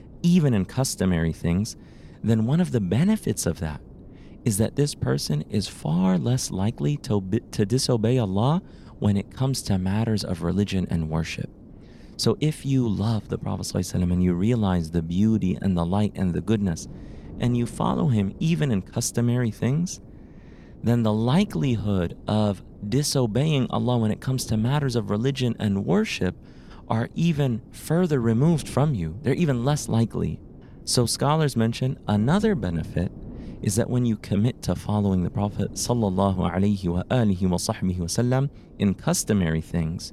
even in customary things, then one of the benefits of that is that this person is far less likely to to disobey Allah when it comes to matters of religion and worship. So if you love the Prophet ﷺ and you realize the beauty and the light and the goodness, and you follow him even in customary things, then the likelihood of disobeying Allah when it comes to matters of religion and worship are even further removed from you. They're even less likely. So scholars mention another benefit is that when you commit to following the Prophet in customary things,